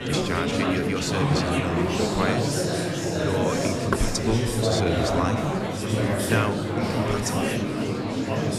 discharged. Your, your services are no longer required. you're incompatible to service life. now, incompatible.